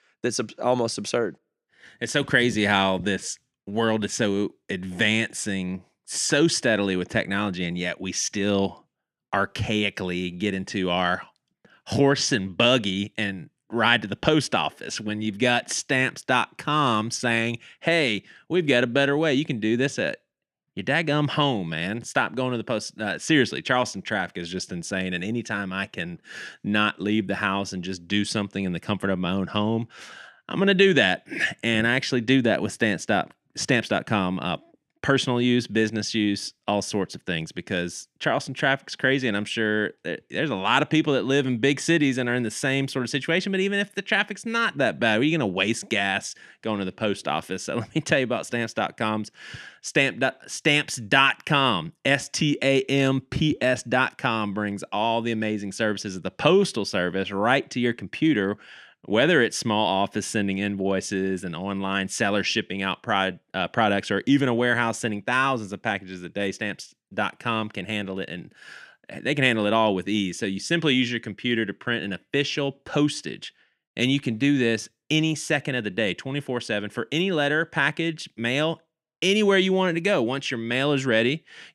that's almost absurd. It's so crazy how this world is so advancing so steadily with technology, and yet we still archaically get into our horse and buggy and ride to the post office when you've got stamps.com saying, Hey, we've got a better way. You can do this at your daggum home, man. Stop going to the post. Uh, seriously, Charleston traffic is just insane. And anytime I can not leave the house and just do something in the comfort of my own home, I'm going to do that. And I actually do that with stamps.com up. Personal use, business use, all sorts of things because Charleston traffic's crazy. And I'm sure there's a lot of people that live in big cities and are in the same sort of situation. But even if the traffic's not that bad, are you going to waste gas going to the post office? So let me tell you about stamps.com's Stamp do, stamps.com, S T A M P S dot brings all the amazing services of the postal service right to your computer whether it's small office sending invoices and online seller shipping out pride, uh, products or even a warehouse sending thousands of packages a day stamps.com can handle it and they can handle it all with ease so you simply use your computer to print an official postage and you can do this any second of the day 24-7 for any letter package mail anywhere you want it to go once your mail is ready